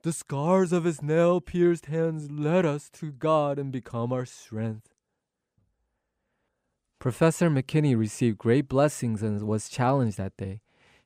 The scars of his nail pierced hands led us to God and become our strength. Professor McKinney received great blessings and was challenged that day.